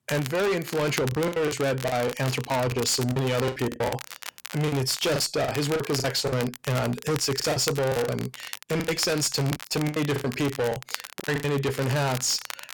and very influential. Bruner is read by anthropologists and many other people. I mean, it's just uh, his work is excellent and it's accessible and it makes sense to, to many different people wearing many different hats.